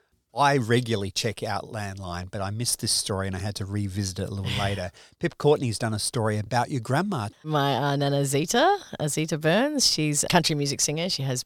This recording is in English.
I regularly check out Landline, but I missed this story and I had to revisit it a little later. Pip Courtney's done a story about your grandma. My uh, Nana Zita, Azita Burns, she's a country music singer. She has